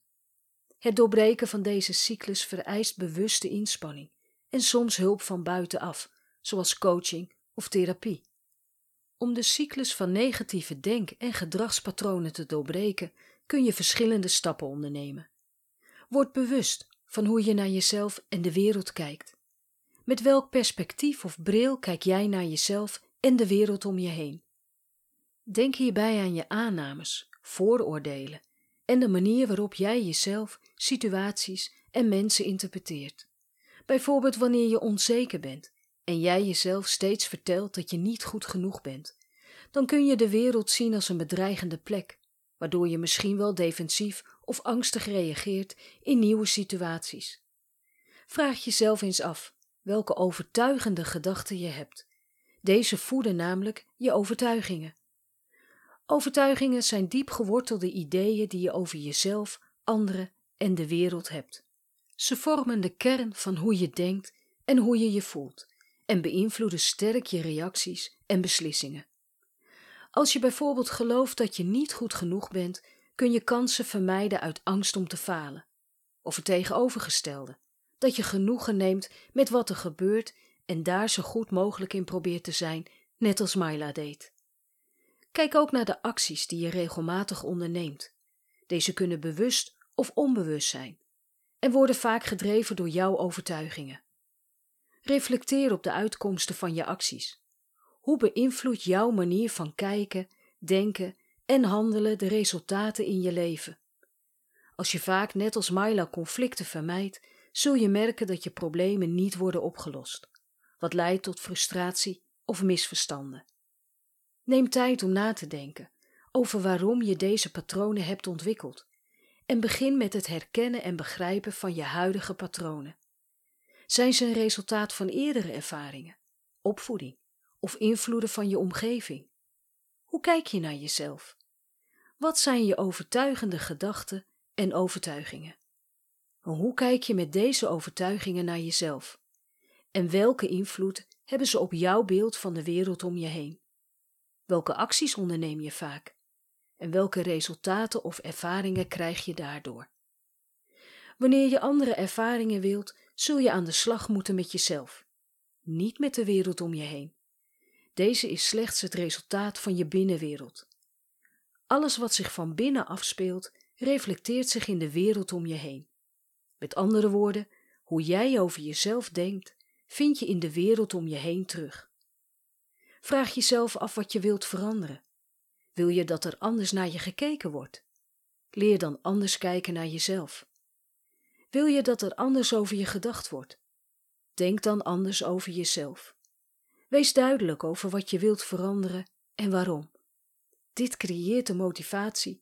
Het doorbreken van deze cyclus vereist bewuste inspanning en soms hulp van buitenaf, zoals coaching of therapie. Om de cyclus van negatieve denk- en gedragspatronen te doorbreken, kun je verschillende stappen ondernemen. Word bewust. Van hoe je naar jezelf en de wereld kijkt. Met welk perspectief of bril kijk jij naar jezelf en de wereld om je heen? Denk hierbij aan je aannames, vooroordelen en de manier waarop jij jezelf, situaties en mensen interpreteert. Bijvoorbeeld wanneer je onzeker bent en jij jezelf steeds vertelt dat je niet goed genoeg bent, dan kun je de wereld zien als een bedreigende plek, waardoor je misschien wel defensief of angstig reageert in nieuwe situaties. Vraag jezelf eens af welke overtuigende gedachten je hebt. Deze voeden namelijk je overtuigingen. Overtuigingen zijn diep gewortelde ideeën die je over jezelf, anderen en de wereld hebt. Ze vormen de kern van hoe je denkt en hoe je je voelt en beïnvloeden sterk je reacties en beslissingen. Als je bijvoorbeeld gelooft dat je niet goed genoeg bent, Kun je kansen vermijden uit angst om te falen? Of het tegenovergestelde, dat je genoegen neemt met wat er gebeurt en daar zo goed mogelijk in probeert te zijn, net als Mayla deed. Kijk ook naar de acties die je regelmatig onderneemt. Deze kunnen bewust of onbewust zijn en worden vaak gedreven door jouw overtuigingen. Reflecteer op de uitkomsten van je acties. Hoe beïnvloedt jouw manier van kijken, denken. En handelen de resultaten in je leven. Als je vaak, net als Mayla, conflicten vermijdt, zul je merken dat je problemen niet worden opgelost, wat leidt tot frustratie of misverstanden. Neem tijd om na te denken over waarom je deze patronen hebt ontwikkeld, en begin met het herkennen en begrijpen van je huidige patronen. Zijn ze een resultaat van eerdere ervaringen, opvoeding of invloeden van je omgeving? Hoe kijk je naar jezelf? Wat zijn je overtuigende gedachten en overtuigingen? Hoe kijk je met deze overtuigingen naar jezelf? En welke invloed hebben ze op jouw beeld van de wereld om je heen? Welke acties onderneem je vaak? En welke resultaten of ervaringen krijg je daardoor? Wanneer je andere ervaringen wilt, zul je aan de slag moeten met jezelf, niet met de wereld om je heen. Deze is slechts het resultaat van je binnenwereld. Alles wat zich van binnen afspeelt, reflecteert zich in de wereld om je heen. Met andere woorden, hoe jij over jezelf denkt, vind je in de wereld om je heen terug. Vraag jezelf af wat je wilt veranderen. Wil je dat er anders naar je gekeken wordt? Leer dan anders kijken naar jezelf. Wil je dat er anders over je gedacht wordt? Denk dan anders over jezelf. Wees duidelijk over wat je wilt veranderen en waarom. Dit creëert de motivatie